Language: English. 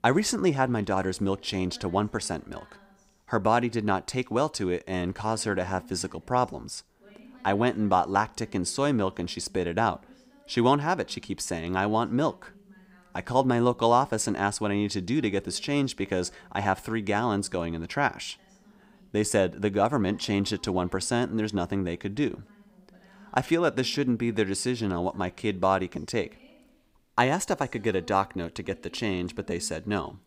I recently had my daughter's milk changed to 1% milk. Her body did not take well to it and caused her to have physical problems. I went and bought lactic and soy milk and she spit it out. She won't have it, she keeps saying. I want milk. I called my local office and asked what I need to do to get this changed because I have three gallons going in the trash. They said the government changed it to 1% and there's nothing they could do. I feel that this shouldn't be their decision on what my kid body can take. I asked if I could get a doc note to get the change, but they said no.